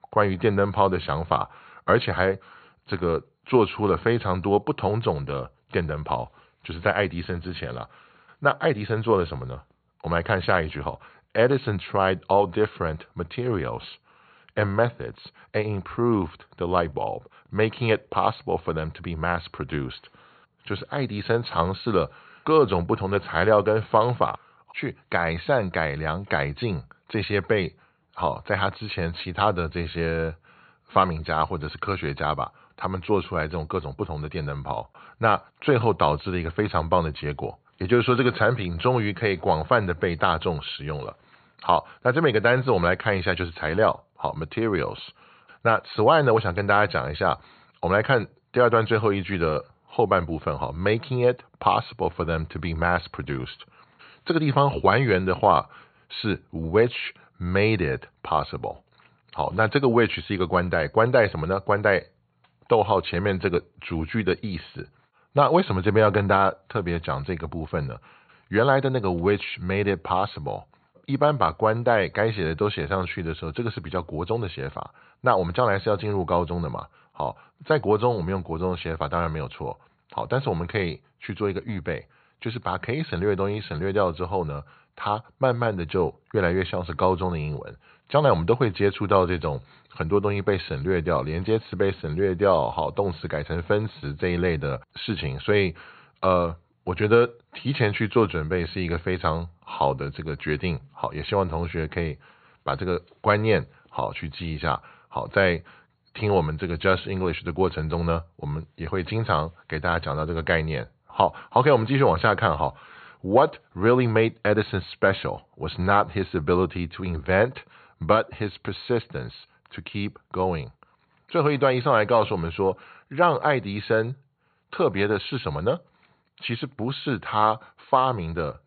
关于电灯泡的想法，而且还这个做出了非常多不同种的电灯泡。就是在爱迪生之前了。那爱迪生做了什么呢？我们来看下一句哈。Edison tried all different materials and methods and improved the light bulb, making it possible for them to be mass produced。Produ 就是爱迪生尝试了各种不同的材料跟方法，去改善、改良、改进这些被好在他之前其他的这些发明家或者是科学家吧。他们做出来这种各种不同的电灯泡，那最后导致了一个非常棒的结果，也就是说这个产品终于可以广泛的被大众使用了。好，那这么一个单子我们来看一下，就是材料，好，materials。那此外呢，我想跟大家讲一下，我们来看第二段最后一句的后半部分，哈，making it possible for them to be mass produced。这个地方还原的话是 which made it possible。好，那这个 which 是一个关带，关带什么呢？关带。逗号前面这个主句的意思，那为什么这边要跟大家特别讲这个部分呢？原来的那个 which made it possible，一般把关带该写的都写上去的时候，这个是比较国中的写法。那我们将来是要进入高中的嘛？好，在国中我们用国中的写法当然没有错。好，但是我们可以去做一个预备。就是把可以省略的东西省略掉之后呢，它慢慢的就越来越像是高中的英文。将来我们都会接触到这种很多东西被省略掉、连接词被省略掉、好动词改成分词这一类的事情。所以，呃，我觉得提前去做准备是一个非常好的这个决定。好，也希望同学可以把这个观念好去记一下。好，在听我们这个 Just English 的过程中呢，我们也会经常给大家讲到这个概念。好，OK，我们继续往下看哈。What really made Edison special was not his ability to invent, but his persistence to keep going。最后一段一上来告诉我们说，让爱迪生特别的是什么呢？其实不是他发明的